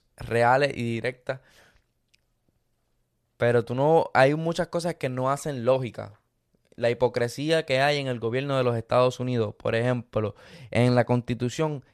reales y directas. Pero tú no. Hay muchas cosas que no hacen lógica. La hipocresía que hay en el gobierno de los Estados Unidos, por ejemplo, en la Constitución,